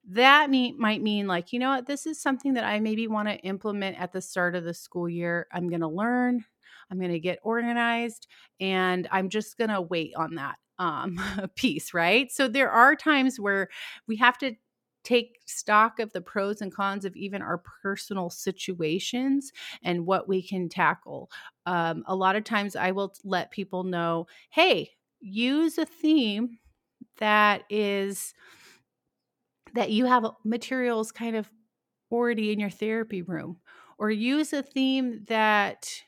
that me- might mean like, you know what, this is something that I maybe want to implement at the start of the school year. I'm going to learn, I'm going to get organized, and I'm just going to wait on that. Piece, right? So there are times where we have to take stock of the pros and cons of even our personal situations and what we can tackle. Um, A lot of times I will let people know hey, use a theme that is that you have materials kind of already in your therapy room, or use a theme that